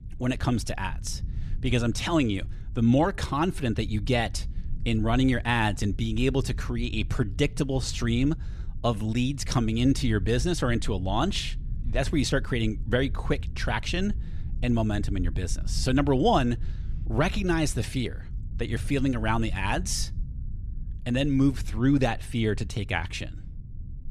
when it comes to ads. Because I'm telling you, the more confident that you get in running your ads and being able to create a predictable stream of leads coming into your business or into a launch, that's where you start creating very quick traction and momentum in your business. So, number one, recognize the fear that you're feeling around the ads. And then move through that fear to take action.